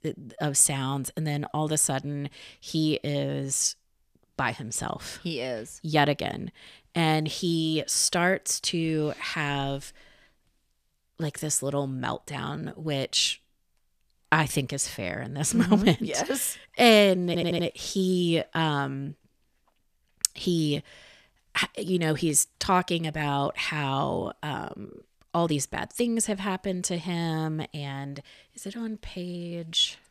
of sounds and then all of a sudden he is by himself he is yet again and he starts to have like this little meltdown which i think is fair in this moment yes and he um he you know he's talking about how um all these bad things have happened to him and is it on page